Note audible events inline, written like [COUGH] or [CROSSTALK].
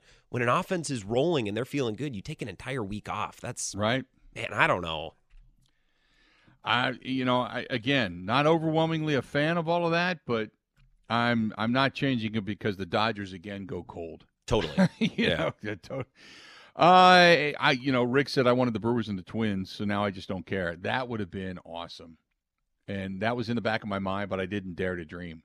when an offense is rolling and they're feeling good, you take an entire week off. That's right. Man, I don't know. I, you know, I again, not overwhelmingly a fan of all of that, but i'm i'm not changing it because the dodgers again go cold totally [LAUGHS] yeah, yeah totally. Uh, i i you know rick said i wanted the brewers and the twins so now i just don't care that would have been awesome and that was in the back of my mind but i didn't dare to dream